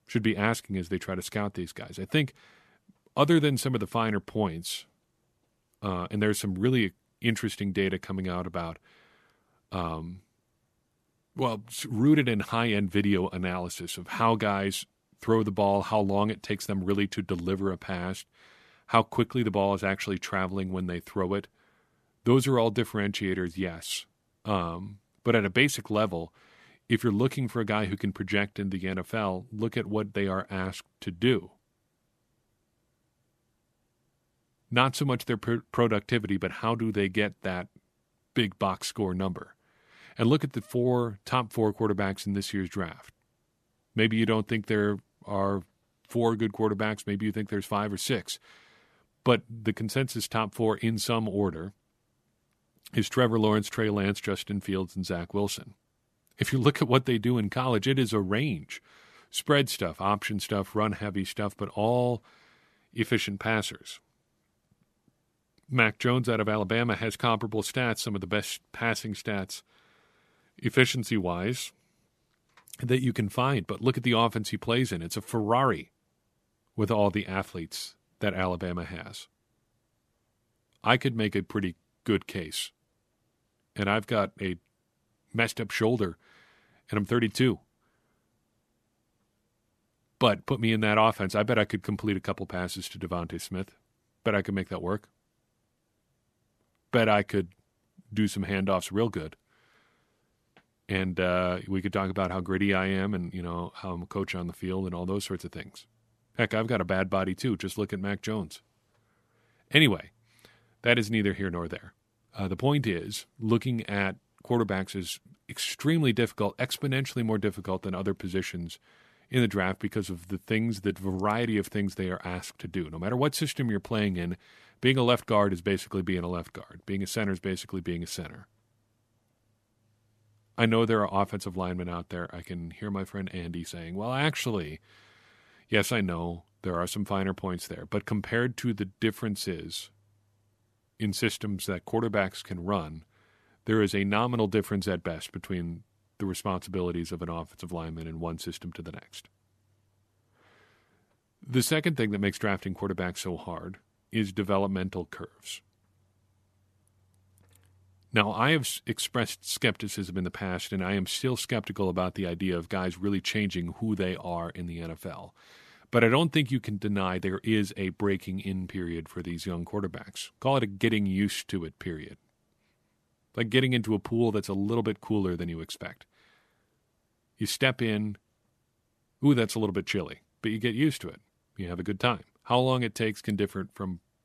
Should be asking as they try to scout these guys. I think, other than some of the finer points, uh, and there's some really interesting data coming out about, um, well, rooted in high end video analysis of how guys throw the ball, how long it takes them really to deliver a pass, how quickly the ball is actually traveling when they throw it. Those are all differentiators, yes. Um, but at a basic level, if you're looking for a guy who can project in the NFL, look at what they are asked to do. Not so much their productivity, but how do they get that big box score number? And look at the four top four quarterbacks in this year's draft. Maybe you don't think there are four good quarterbacks, maybe you think there's five or six. But the consensus top four in some order is Trevor Lawrence, Trey Lance, Justin Fields and Zach Wilson. If you look at what they do in college, it is a range. Spread stuff, option stuff, run heavy stuff, but all efficient passers. Mac Jones out of Alabama has comparable stats, some of the best passing stats, efficiency wise, that you can find. But look at the offense he plays in. It's a Ferrari with all the athletes that Alabama has. I could make a pretty good case, and I've got a Messed up shoulder, and I'm 32. But put me in that offense, I bet I could complete a couple passes to Devontae Smith. Bet I could make that work. Bet I could do some handoffs real good. And uh, we could talk about how gritty I am, and you know how I'm a coach on the field, and all those sorts of things. Heck, I've got a bad body too. Just look at Mac Jones. Anyway, that is neither here nor there. Uh, the point is looking at quarterbacks is extremely difficult exponentially more difficult than other positions in the draft because of the things that variety of things they are asked to do no matter what system you're playing in being a left guard is basically being a left guard being a center is basically being a center i know there are offensive linemen out there i can hear my friend andy saying well actually yes i know there are some finer points there but compared to the differences in systems that quarterbacks can run there is a nominal difference at best between the responsibilities of an offensive lineman in one system to the next. The second thing that makes drafting quarterbacks so hard is developmental curves. Now, I have expressed skepticism in the past, and I am still skeptical about the idea of guys really changing who they are in the NFL. But I don't think you can deny there is a breaking in period for these young quarterbacks. Call it a getting used to it period. Like getting into a pool that's a little bit cooler than you expect. You step in, ooh, that's a little bit chilly, but you get used to it. You have a good time. How long it takes can differ from